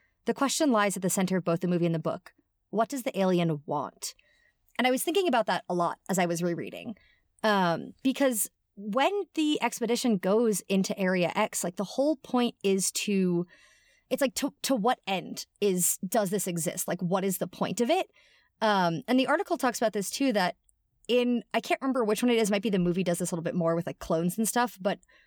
The question lies at the center of both the movie and the book. What does the alien want? And I was thinking about that a lot as I was rereading, um, because when the expedition goes into Area X, like the whole point is to, it's like to to what end is does this exist? Like, what is the point of it? Um, and the article talks about this too. That in I can't remember which one it is. It might be the movie does this a little bit more with like clones and stuff, but